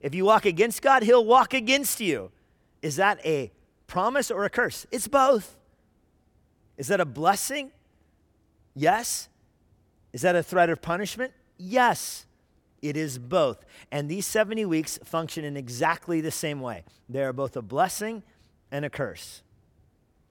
If you walk against God, he'll walk against you. Is that a promise or a curse? It's both. Is that a blessing? Yes. Is that a threat of punishment? Yes, it is both. And these 70 weeks function in exactly the same way they are both a blessing and a curse.